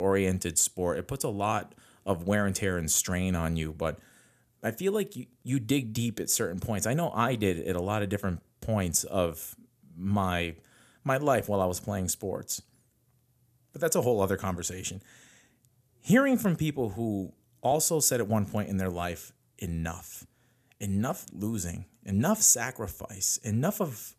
sport. It puts a lot of wear and tear and strain on you, but I feel like you, you dig deep at certain points. I know I did at a lot of different points of my my life while I was playing sports. But that's a whole other conversation. Hearing from people who also said at one point in their life, enough, enough losing, enough sacrifice, enough of